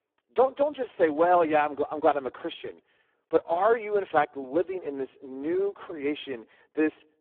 Don't, don't just say, Well, yeah, I'm, gl- I'm glad I'm a Christian. But are you, in fact, living in this new creation, this